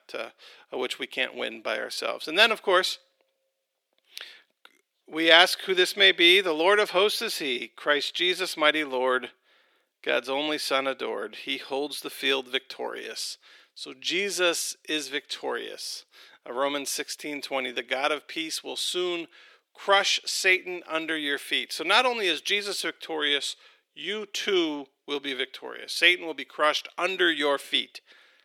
uh, which we can't win by ourselves. And then, of course, we ask, "Who this may be?" The Lord of Hosts is He, Christ Jesus, mighty Lord, God's only Son, adored. He holds the field victorious. So Jesus is victorious. Uh, Romans sixteen twenty. The God of peace will soon. Crush Satan under your feet. So, not only is Jesus victorious, you too will be victorious. Satan will be crushed under your feet.